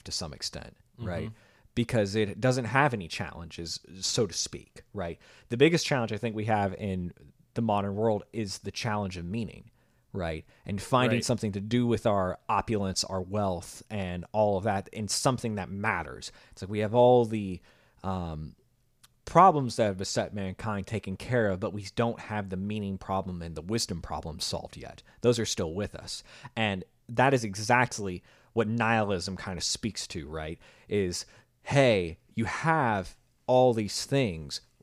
to some extent Right, Mm -hmm. because it doesn't have any challenges, so to speak. Right, the biggest challenge I think we have in the modern world is the challenge of meaning, right, and finding something to do with our opulence, our wealth, and all of that in something that matters. It's like we have all the um problems that have beset mankind taken care of, but we don't have the meaning problem and the wisdom problem solved yet, those are still with us, and that is exactly what nihilism kind of speaks to right is hey you have all these things